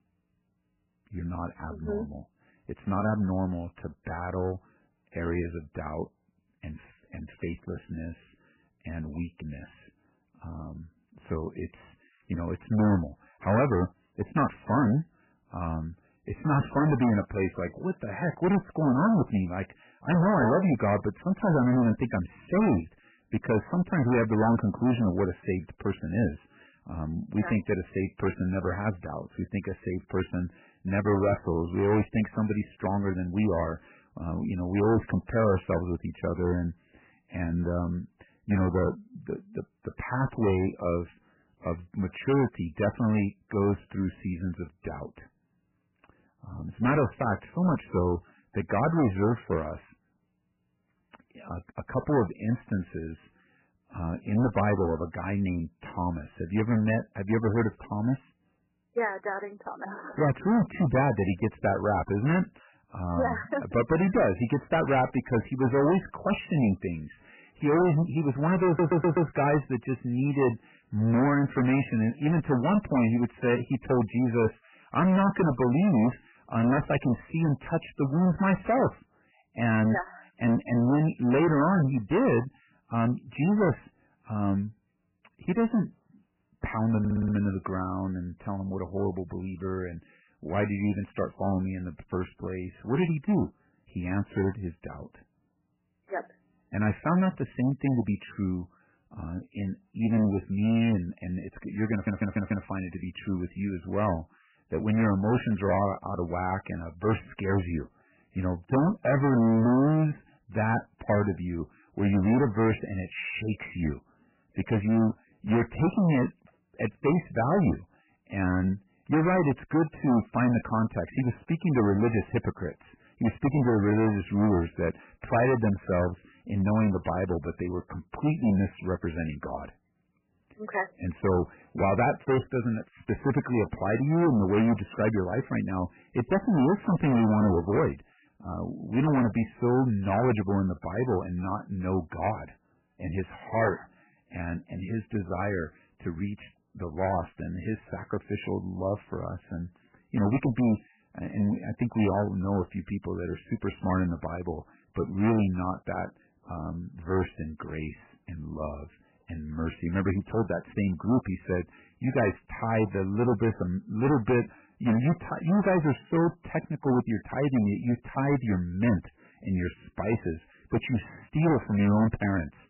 you're not abnormal mm-hmm. it's not abnormal to battle areas of doubt and, f- and faithlessness and weakness. Um, so it's you know it's normal. However, it's not fun. Um, it's not fun to be in a place like, what the heck, what is going on with me? Like I know I love you God, but sometimes I don't even think I'm saved because sometimes we have the wrong conclusion of what a saved person is. Um, we yeah. think that a saved person never has doubts. We think a saved person never wrestles. We always think somebody's stronger than we are. Uh, you know, we always compare ourselves with each other, and and um, you know the, the the the pathway of of maturity definitely goes through seasons of doubt. Um, as a matter of fact, so much so that God reserved for us a, a couple of instances uh, in the Bible of a guy named Thomas. Have you ever met? Have you ever heard of Thomas? Yeah, doubting Thomas. Yeah, it's really too bad that he gets that rap, isn't it? Um, yeah. but but he does. He gets that rap because he was always questioning things. He always he was one of those guys that just needed more information. And even to one point, he would say he told Jesus, "I'm not going to believe unless I can see and touch the wounds myself." And yeah. and and when later on he did, um, Jesus um, he doesn't pound him into the ground and tell him what a horrible believer and why did you even start following me in the first place? What did he do? He answered his doubt. Yep. And I found that the same thing to be true uh, in even with me, and and it's you're going to find it to be true with you as well. That when your emotions are out of whack and a verse scares you, you know, don't ever lose that part of you where you read a verse and it shakes you, because you you're taking it at face value, and. You're right, it's good to find the context. He was speaking to religious hypocrites. He was speaking to the religious yeah. rulers that prided themselves in knowing the Bible, but they were completely misrepresenting God. Okay. And so while that verse doesn't specifically apply to you in the way you describe your life right now, it definitely is something we want to avoid. Uh, we don't want to be so knowledgeable in the Bible and not know God and his heart yeah. and, and his desire to reach the... The lost and his sacrificial love for us. And, you know, we can be, and we, I think we all know a few people that are super smart in the Bible, but really not that um, versed in grace and love and mercy. Remember, he told that same group, he said, You guys tithe a little bit, a little bit. You know, you, tithe, you guys are so technical with your tithing, that you tithe your mint and your spices, but you steal from your own parents